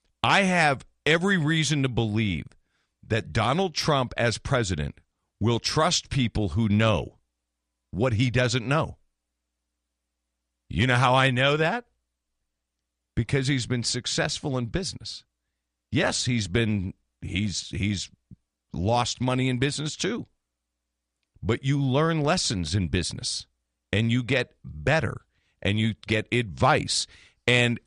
I have every reason to believe that Donald Trump as president will trust people who know what he doesn't know. You know how I know that? Because he's been successful in business. Yes, he's been he's he's lost money in business too. but you learn lessons in business and you get better and you get advice and